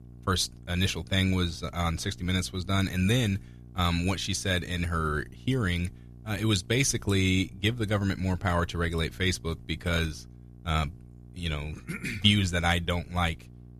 first initial thing was on 60 minutes was done and then um what she said in her hearing uh, it was basically give the government more power to regulate Facebook because um uh, you know views that i don't like